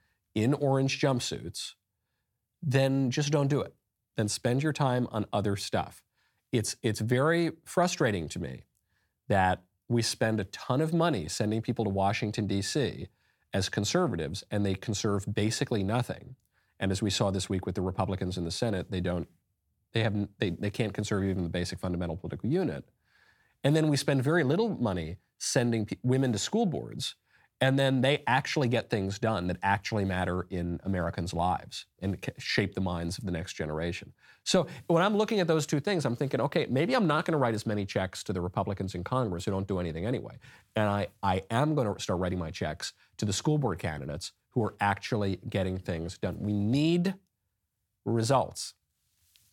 in orange jumpsuits, then just don't do it. Then spend your time on other stuff. It's, it's very frustrating to me that we spend a ton of money sending people to Washington, D.C. as conservatives and they conserve basically nothing. And as we saw this week with the Republicans in the Senate, they, don't, they, have, they, they can't conserve even the basic fundamental political unit. And then we spend very little money sending p- women to school boards, and then they actually get things done that actually matter in Americans' lives and shape the minds of the next generation. So when I'm looking at those two things, I'm thinking, okay, maybe I'm not going to write as many checks to the Republicans in Congress who don't do anything anyway. And I, I am going to start writing my checks to the school board candidates who are actually getting things done. We need results.